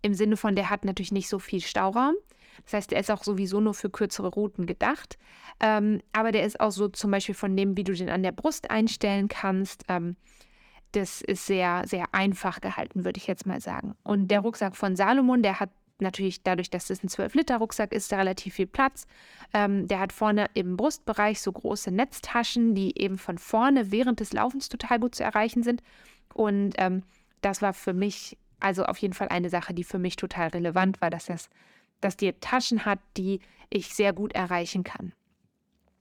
Im Sinne von, der hat natürlich nicht so viel Stauraum. Das heißt, der ist auch sowieso nur für kürzere Routen gedacht. Ähm, aber der ist auch so zum Beispiel von dem, wie du den an der Brust einstellen kannst. Ähm, das ist sehr, sehr einfach gehalten, würde ich jetzt mal sagen. Und der Rucksack von Salomon, der hat natürlich, dadurch, dass das ein 12-Liter-Rucksack ist, ist da relativ viel Platz. Ähm, der hat vorne im Brustbereich so große Netztaschen, die eben von vorne während des Laufens total gut zu erreichen sind. Und ähm, das war für mich, also auf jeden Fall eine Sache, die für mich total relevant war, dass das dass die Taschen hat, die ich sehr gut erreichen kann.